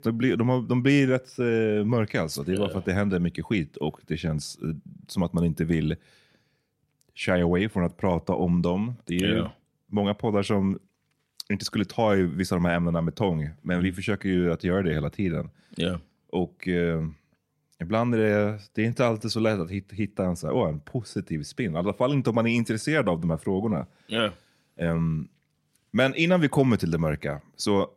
de blir, de har, de blir rätt uh, mörka. Alltså. Det är yeah. bara för att det händer mycket skit och det känns uh, som att man inte vill shy away från att prata om dem. Det är, yeah. Många poddar som inte skulle ta i vissa av de här ämnena med tång. Men mm. vi försöker ju att göra det hela tiden. Yeah. Och eh, ibland är det, det är inte alltid så lätt att hitta en, så här, oh, en positiv spin. I alla fall inte om man är intresserad av de här frågorna. Yeah. Um, men innan vi kommer till det mörka. Så